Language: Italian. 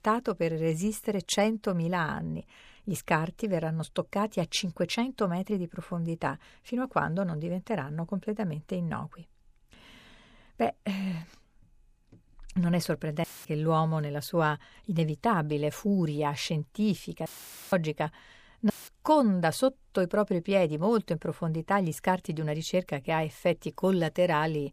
per resistere 100.000 anni. Gli scarti verranno stoccati a 500 metri di profondità fino a quando non diventeranno completamente innocui. Beh, eh, non è sorprendente che l'uomo nella sua inevitabile furia scientifica, tecnologica, nasconda sotto i propri piedi, molto in profondità, gli scarti di una ricerca che ha effetti collaterali